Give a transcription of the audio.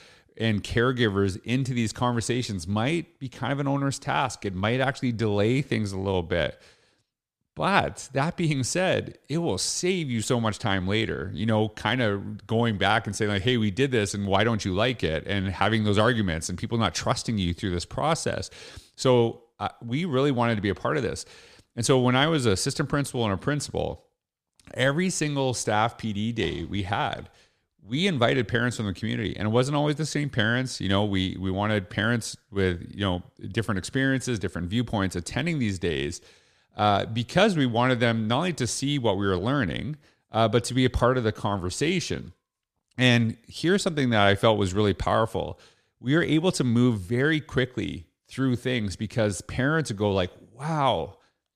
and caregivers into these conversations might be kind of an onerous task. It might actually delay things a little bit. But that being said, it will save you so much time later, you know, kind of going back and saying, like, "Hey, we did this, and why don't you like it?" and having those arguments and people not trusting you through this process. So uh, we really wanted to be a part of this. And so when I was assistant principal and a principal, every single staff PD day we had, we invited parents from the community, and it wasn't always the same parents. you know we we wanted parents with you know different experiences, different viewpoints attending these days. Uh, because we wanted them not only to see what we were learning, uh, but to be a part of the conversation. And here's something that I felt was really powerful: we were able to move very quickly through things because parents would go like, "Wow,